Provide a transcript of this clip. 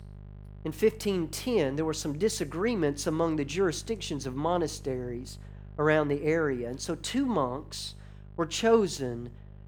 there were some disagreements among the jurisdictions of monasteries around the area. And so, two monks were chosen